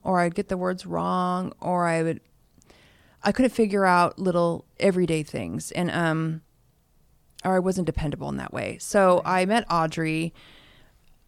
or i'd get the words wrong or i would i couldn't figure out little everyday things and um or i wasn't dependable in that way so okay. i met audrey